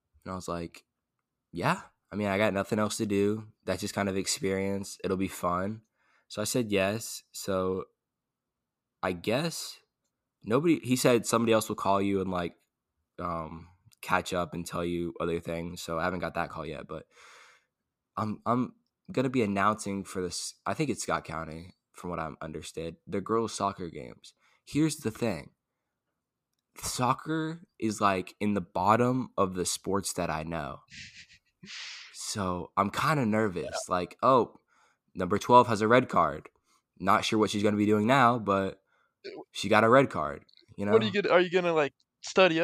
And I was like, "Yeah. I mean, I got nothing else to do. That's just kind of experience. It'll be fun." so i said yes so i guess nobody he said somebody else will call you and like um catch up and tell you other things so i haven't got that call yet but i'm i'm gonna be announcing for this i think it's scott county from what i'm understood the girls soccer games here's the thing soccer is like in the bottom of the sports that i know so i'm kind of nervous like oh Number twelve has a red card. Not sure what she's going to be doing now, but she got a red card. You know, what are you gonna? like study